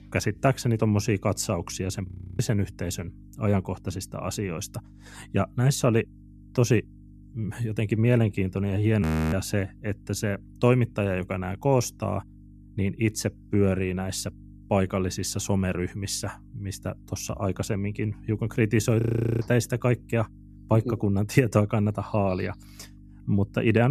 käsittääkseni tuommoisia katsauksia sen paikallisen yhteisön ajankohtaisista asioista. Ja näissä oli tosi Jotenkin mielenkiintoinen ja hieno idea se, että se toimittaja, joka nämä koostaa, niin itse pyörii näissä paikallisissa someryhmissä, mistä tuossa aikaisemminkin hiukan kritisoit, sieltä ei sitä kaikkea paikkakunnan tietoa kannata haalia. Mutta